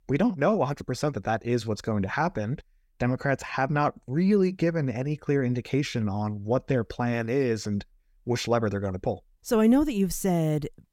we don't know hundred percent that that is what's going to happen. Democrats have not really given any clear indication on what their plan is and which lever they're going to pull. So I know that you've said